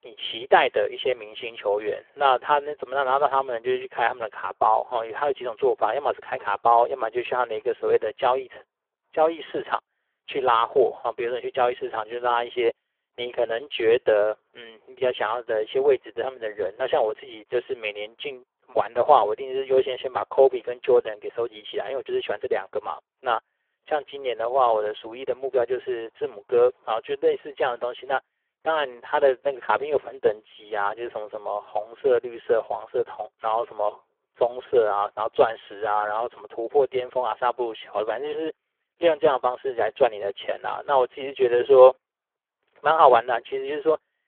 你期待的一些明星球员。那他呢怎么样拿到他们呢？就是去开他们的卡包，然、哦、还有几种做法，要么是开卡包，要么就去他的一个所谓的交易交易市场去拉货啊、哦。比如说你去交易市场去拉一些。你可能觉得，嗯，你比较想要的一些位置的他们的人，那像我自己就是每年进玩的话，我一定是优先先把 Kobe 跟 Jordan 给收集起来，因为我就是喜欢这两个嘛。那像今年的话，我的鼠疫的目标就是字母哥，然后就类似这样的东西。那当然，他的那个卡片有分等级啊，就是什么什么红色、绿色、黄色、铜，然后什么棕色啊，然后钻石啊，然后什么突破巅峰啊，杀不小，反正就是利用这样的方式来赚你的钱啦、啊。那我自己是觉得说。蛮好玩的、啊，其实就是说，你